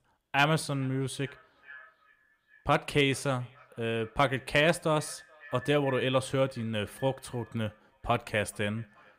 Amazon Music, Podcaster, uh, Pocket Casters og der hvor du ellers hører dine frugttrukne inde.